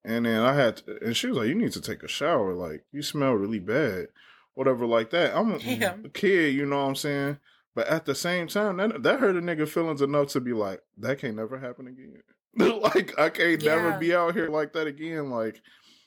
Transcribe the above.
And then I had, to, and she was like, "You need to take a shower. Like, you smell really bad." Whatever, like that. I'm a, yeah. a kid, you know what I'm saying? But at the same time, that that hurt a nigga feelings enough to be like, that can't never happen again. Like I can't Get never out. be out here like that again. Like,